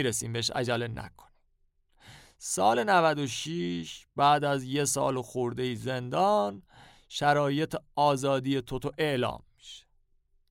بهش عجله نکنه سال 96 بعد از یه سال خورده زندان شرایط آزادی توتو اعلام میشه